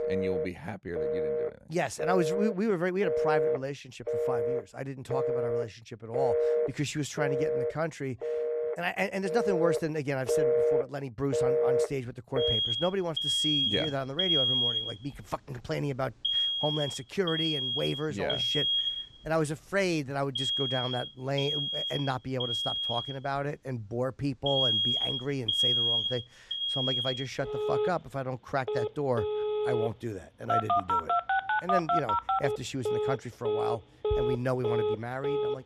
and you'll be happier that you didn't do anything. Yes, and I was—we we were very—we had a private relationship for five years. I didn't talk about our relationship at all because she was trying to get in the country, and I, and, and there's nothing worse than again, I've said it before, but Lenny Bruce on, on stage with the court papers. Nobody wants to see hear yeah. that on the radio every morning, like me fucking complaining about Homeland Security and waivers, yeah. all this shit and i was afraid that i would just go down that lane and not be able to stop talking about it and bore people and be angry and say the wrong thing so i'm like if i just shut the fuck up if i don't crack that door i won't do that and i didn't do it and then you know after she was in the country for a while and we know we want to be married i'm